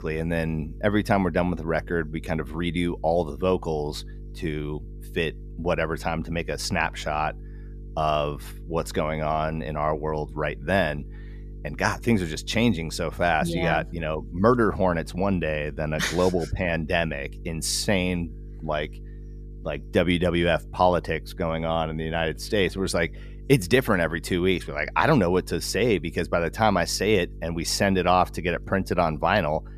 and then every time we're done with the record we kind of redo all the vocals to fit whatever time to make a snapshot of what's going on in our world right then and god things are just changing so fast yeah. you got you know murder hornets one day then a global pandemic insane like like wwf politics going on in the united states we're just like it's different every two weeks we're like i don't know what to say because by the time i say it and we send it off to get it printed on vinyl